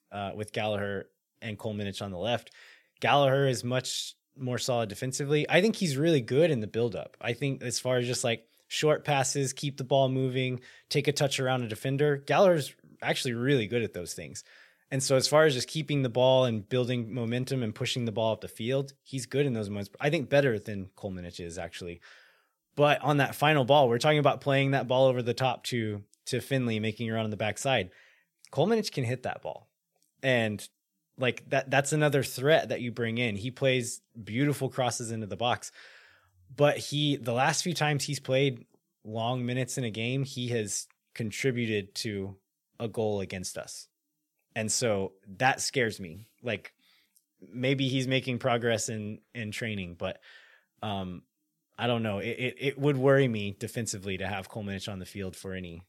with Gallagher and Cole minich on the left. Gallagher is much more solid defensively. I think he's really good in the buildup. I think as far as just like short passes, keep the ball moving, take a touch around a defender. Gallagher's actually really good at those things. And so as far as just keeping the ball and building momentum and pushing the ball up the field, he's good in those moments. I think better than Colemanich is actually. But on that final ball, we're talking about playing that ball over the top to to Finley, making a run on the backside. Kolmanich can hit that ball. And like that, that's another threat that you bring in. He plays beautiful crosses into the box. But he the last few times he's played long minutes in a game, he has contributed to a goal against us. And so that scares me. Like maybe he's making progress in, in training, but um, I don't know. It, it, it would worry me defensively to have Colemanich on the field for any